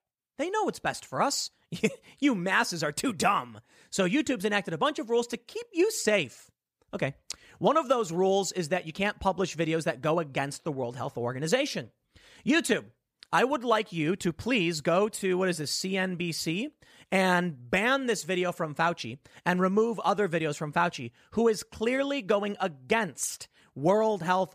They know what's best for us. you masses are too dumb. So, YouTube's enacted a bunch of rules to keep you safe. Okay. One of those rules is that you can't publish videos that go against the World Health Organization. YouTube, I would like you to please go to what is this, CNBC, and ban this video from Fauci and remove other videos from Fauci, who is clearly going against World Health